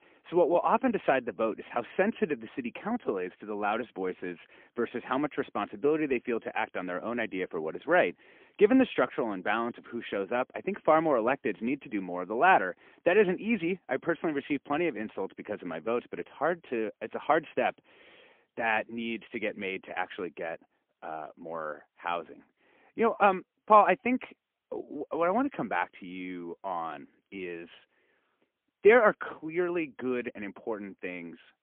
so what will often decide the vote is how sensitive the city council is to the loudest voices versus how much responsibility they feel to act on their own idea for what is right given the structural imbalance of who shows up I think far more electeds need to do more of the latter that isn't easy I personally receive plenty of insults because of my votes but it's hard to it's a hard step that needs to get made to actually get uh, more housing you know um Paul I think what i want to come back to you on is there are clearly good and important things